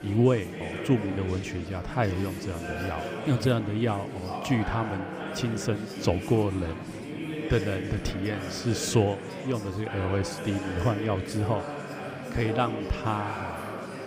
一位哦著名的文学家，他有用这样的药，用这样的药哦，据他们亲身走过的人的人的体验是说。用的这个 LSD 迷幻药之后，可以让他哦